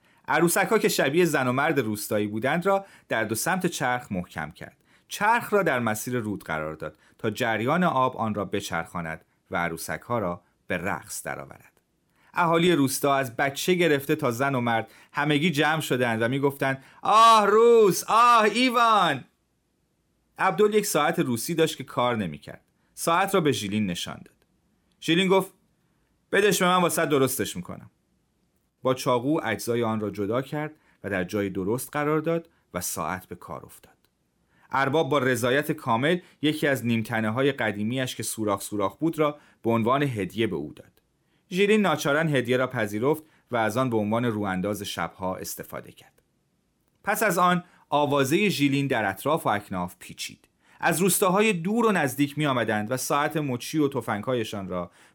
عروسک ها که شبیه زن و مرد روستایی بودند را در دو سمت چرخ محکم کرد چرخ را در مسیر رود قرار داد تا جریان آب آن را بچرخاند و عروسک ها را به رقص درآورد اهالی روستا از بچه گرفته تا زن و مرد همگی جمع شدند و میگفتند آه روس آه ایوان عبدال یک ساعت روسی داشت که کار نمیکرد ساعت را به ژیلین نشان داد ژیلین گفت بدش به من واسه درستش میکنم با چاقو اجزای آن را جدا کرد و در جای درست قرار داد و ساعت به کار افتاد ارباب با رضایت کامل یکی از نیمتنه های قدیمیش که سوراخ سوراخ بود را به عنوان هدیه به او داد ژیلین ناچارن هدیه را پذیرفت و از آن به عنوان روانداز شبها استفاده کرد. پس از آن آوازه ژیلین در اطراف و اکناف پیچید. از روستاهای دور و نزدیک می آمدند و ساعت مچی و تفنگ‌هایشان را